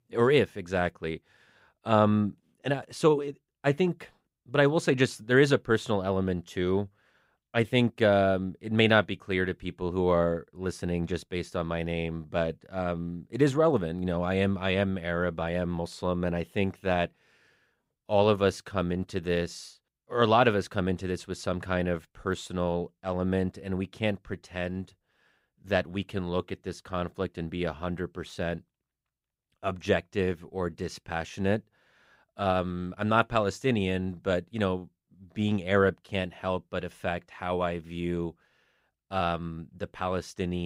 Or if, exactly. Um, and I, so it, I think, but I will say, just there is a personal element too. I think um, it may not be clear to people who are listening just based on my name, but um, it is relevant. You know, I am I am Arab. I am Muslim. And I think that all of us come into this or a lot of us come into this with some kind of personal element. And we can't pretend that we can look at this conflict and be 100 percent objective or dispassionate. Um, I'm not Palestinian, but, you know, being Arab can't help but affect how I view um, the